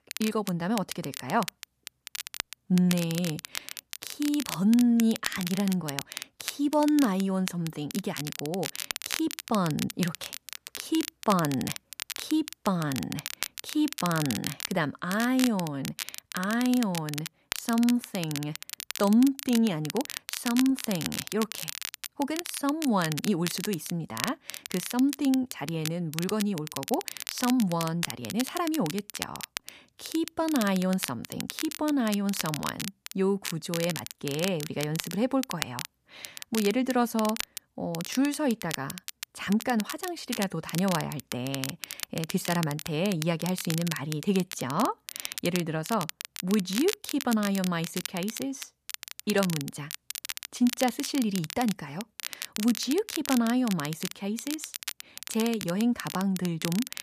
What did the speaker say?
읽어 본다면 어떻게 될까요? 네. 키 번이 아니라는 거예요. 키번나이온 s o m e t 이게 아니고, 키 번. 이렇게. 키 번. Keep on, keep on. 그다음 I on, I on. Something, something이 아니고 something 이렇게. 혹은 someone이 올 수도 있습니다. 그 something 자리에는 물건이 올 거고 someone 자리에는 사람이 오겠죠. Keep on I on something, keep on I on someone. 요 구조에 맞게 우리가 연습을 해볼 거예요. 뭐 예를 들어서 어, 줄서 있다가. 잠깐 화장실이라도 다녀와야 할 때, 뒷사람한테 이야기할 수 있는 말이 되겠죠? 예를 들어서, Would you keep an eye on my suitcases? 이런 문장. 진짜 쓰실 일이 있다니까요? Would you keep an eye on my suitcases? 제 여행가방들 좀